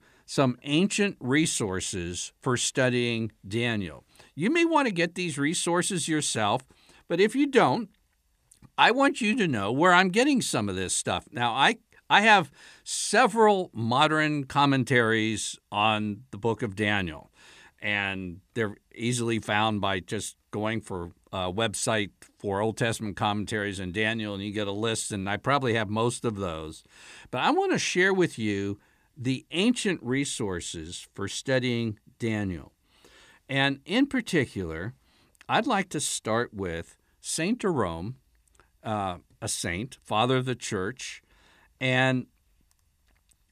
some ancient resources for studying Daniel. You may want to get these resources yourself, but if you don't, I want you to know where I'm getting some of this stuff. Now, I I have several modern commentaries on the Book of Daniel, and they're easily found by just going for a website for Old Testament commentaries in Daniel, and you get a list. and I probably have most of those, but I want to share with you the ancient resources for studying Daniel, and in particular, I'd like to start with Saint Jerome, uh, a saint, father of the church. And